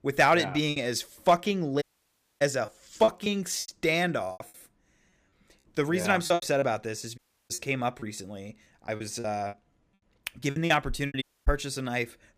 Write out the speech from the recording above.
without yeah. it being as fucking lazy as a fucking standoff. The reason yeah. I'm so upset about this is this came up recently. I was, uh,. Given the opportunity purchase a knife